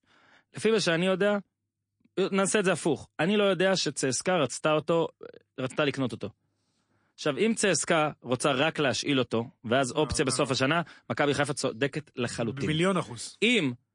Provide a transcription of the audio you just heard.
לפי מה שאני יודע, נעשה את זה הפוך, אני לא יודע שצאסקה רצתה אותו, רצתה לקנות אותו. עכשיו, אם צסקה רוצה רק להשאיל אותו, ואז yeah, אופציה yeah, בסוף yeah. השנה, מכבי חיפה צודקת לחלוטין. במיליון אחוז. אם